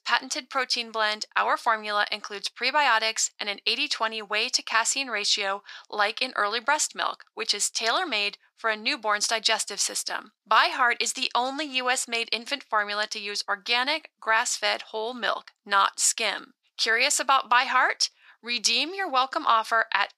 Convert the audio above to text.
patented protein blend, our formula includes prebiotics and an 80-20 whey-to-casein ratio like in early breast milk, which is tailor-made for a newborn's digestive system. BiHeart is the only U.S.-made infant formula to use organic, grass-fed whole milk, not skim. Curious about ByHeart? Redeem your welcome offer at